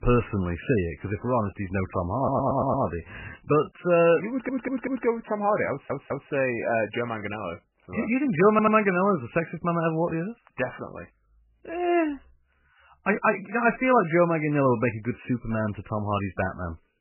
personally see it because if we're honest, he's no Tom Hardy. But uh, you would go with Tom Hardy. I would say uh, Joe Manganello. Do that. you think Joe Manganello is the sexiest man that ever walked the earth? Definitely. Eh. I I I feel like Joe Manganello would make a good Superman to Tom Hardy's Batman.